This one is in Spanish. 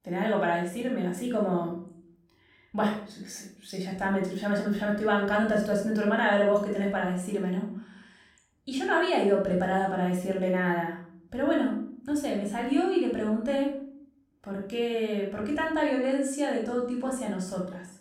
tenés algo para decirme? Así como. Bueno, si, si, ya, está, me, ya, me, ya me estoy bancando en esta situación de tu hermana, a ver vos qué tenés para decirme, ¿no? Y yo no había ido preparada para decirle nada. Pero bueno, no sé, me salió y le pregunté. ¿Por qué? ¿por qué tanta violencia de todo tipo hacia nosotras?